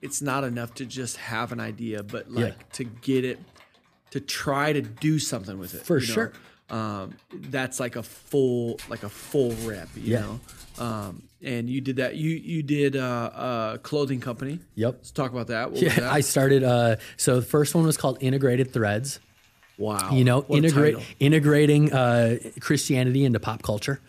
it's not enough to just have an idea but like yeah. to get it to try to do something with it for you sure know? Um, that's like a full like a full rip you yeah. know um, and you did that you you did uh a, a clothing company yep let's talk about that what yeah that? i started uh so the first one was called integrated threads Wow, you know, integrate integrating uh, Christianity into pop culture.